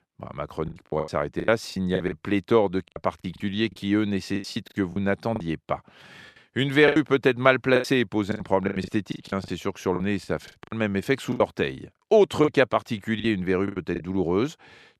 Ma chronique pourrait s'arrêter là s'il n'y avait pléthore de cas particuliers qui, eux, nécessitent que vous n'attendiez pas. Une verrue peut être mal placée et poser un problème esthétique. Hein. C'est sûr que sur le nez, ça ne fait pas le même effet que sous l'orteil. Autre cas particulier, une verrue peut être douloureuse.